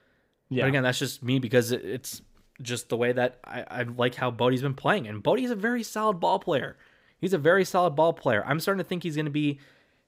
Yeah. But again, that's just me because it's just the way that I, I like how Bodie's been playing. And Bodie's a very solid ball player. He's a very solid ball player. I'm starting to think he's going to be